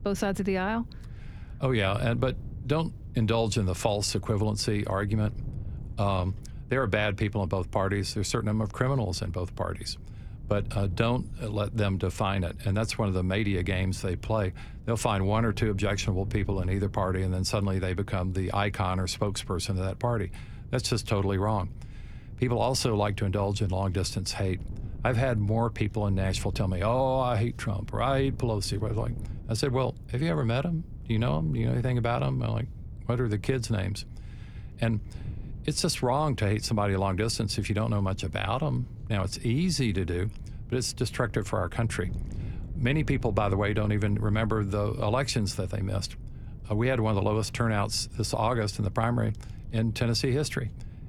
both sides of the aisle? Oh yeah, and, but don't indulge in the false equivalency argument. Um, there are bad people in both parties. There's a certain number of criminals in both parties, but uh, don't let them define it. And that's one of the media games they play. They'll find one or two objectionable people in either party, and then suddenly they become the icon or spokesperson of that party. That's just totally wrong. People also like to indulge in long distance hate. I've had more people in Nashville tell me, Oh, I hate Trump or I hate Pelosi. I said, Well, have you ever met him? Do you know him? Do you know anything about him? I'm like, What are the kids' names? And it's just wrong to hate somebody long distance if you don't know much about them. Now, it's easy to do, but it's destructive for our country. Many people, by the way, don't even remember the elections that they missed. Uh, we had one of the lowest turnouts this August in the primary in Tennessee history.